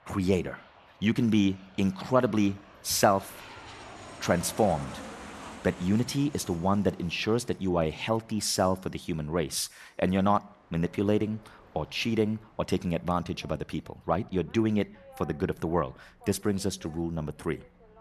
creator, you can be incredibly self-transformed. But unity is the one that ensures that you are a healthy self for the human race and you're not manipulating or cheating or taking advantage of other people right you're doing it for the good of the world this brings us to rule number three